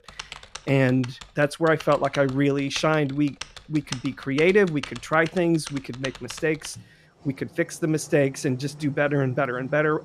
And that's where I felt like I really shined. We, we could be creative, we could try things, we could make mistakes, we could fix the mistakes and just do better and better and better,